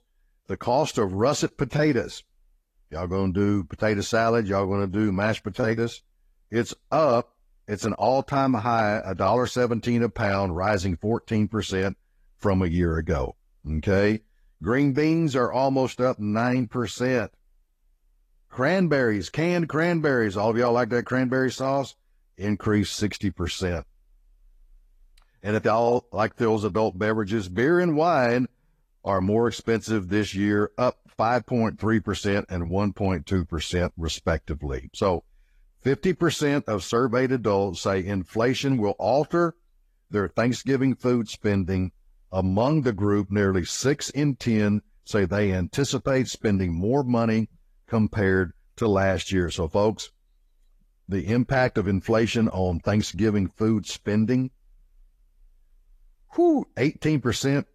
The cost of russet potatoes, y'all going to do potato salad, y'all going to do mashed potatoes. It's up, it's an all time high $1.17 a pound, rising 14% from a year ago. Okay. Green beans are almost up 9%. Cranberries, canned cranberries, all of y'all like that cranberry sauce, increased 60%. And if y'all like those adult beverages, beer and wine are more expensive this year, up 5.3% and 1.2%, respectively. So 50% of surveyed adults say inflation will alter their Thanksgiving food spending among the group nearly 6 in 10 say they anticipate spending more money compared to last year so folks the impact of inflation on thanksgiving food spending